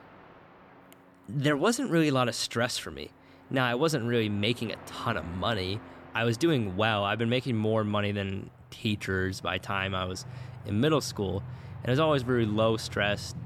there wasn't really a lot of stress for me. Now I wasn't really making a ton of money. I was doing well. I've been making more money than teachers by the time I was in middle school and it was always very low stress